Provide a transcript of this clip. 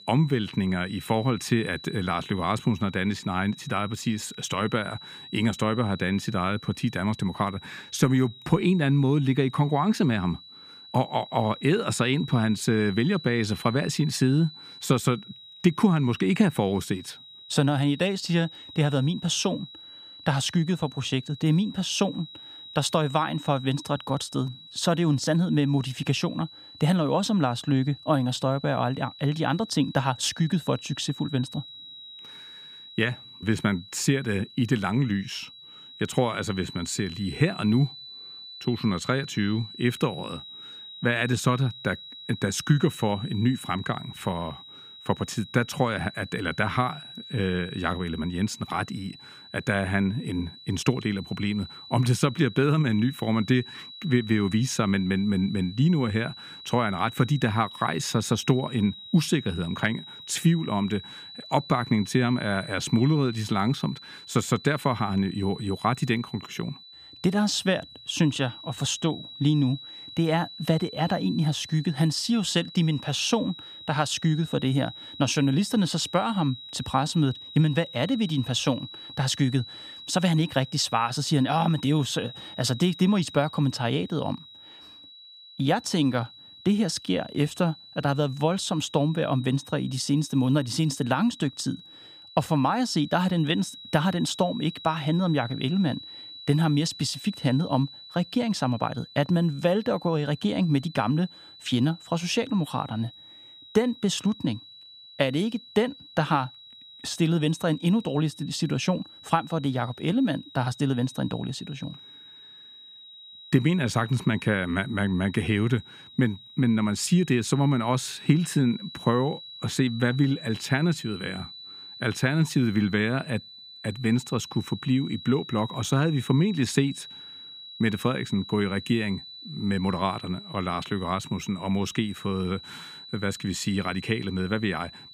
omvæltninger i forhold til, at Lars Løber Asbjørnsen har dannet sin egen, sit eget parti, Støjberg, Inger Støjberg har dannet sit eget parti, Danmarks Demokrater, som jo på en eller anden måde ligger i konkurrence med ham og, og, og æder sig ind på hans vælgerbase fra hver sin side. Så, så det kunne han måske ikke have forudset. Så når han i dag siger, det har været min person, der har skygget for projektet, det er min person, der står i vejen for at Venstre et godt sted, så er det jo en sandhed med modifikationer. Det handler jo også om Lars Lykke, og Inger Støjberg og alle de andre ting, der har skygget for et succesfuldt Venstre. Ja, hvis man ser det i det lange lys. Jeg tror, altså hvis man ser lige her og nu, 2023, efteråret, hvad er det så, der, der skygger for en ny fremgang for, for partiet, der tror jeg, at, eller der har øh, Jacob Jakob Ellemann Jensen ret i, at der er han en, en stor del af problemet. Om det så bliver bedre med en ny formand, det vil, vil jo vise sig, men, men, men, men, lige nu her, tror jeg, han ret, fordi der har rejst sig så stor en usikkerhed omkring, tvivl om det, opbakningen til ham er, er smuldret lige så langsomt, så, så, derfor har han jo, jo ret i den konklusion. Det, der er svært, synes jeg, at forstå lige nu, det er, hvad det er, der egentlig har skygget. Han siger jo selv, at det er min person, der har skygget for det her. Når journalisterne så spørger ham til pressemødet, jamen, hvad er det ved din person, der har skygget? Så vil han ikke rigtig svare. Så siger han, Åh, men det, er jo så... altså, det, det, må I spørge kommentariatet om. Jeg tænker, det her sker efter, at der har været voldsom stormvær om Venstre i de seneste måneder, i de seneste lange tid. Og for mig at se, der har, den venstre, der har den storm ikke bare handlet om Jacob Ellemann den har mere specifikt handlet om regeringssamarbejdet. At man valgte at gå i regering med de gamle fjender fra Socialdemokraterne. Den beslutning, er det ikke den, der har stillet Venstre i en endnu dårligere situation, frem for at det er Jacob Ellemann, der har stillet Venstre i en dårlig situation? Det mener jeg sagtens, man kan, man, man kan hæve det. Men, men når man siger det, så må man også hele tiden prøve at se, hvad vil alternativet være? Alternativet vil være, at at Venstre skulle forblive i blå blok, og så havde vi formentlig set Mette Frederiksen gå i regering med Moderaterne og Lars Løkke Rasmussen og måske fået, hvad skal vi sige, radikale med, hvad ved jeg.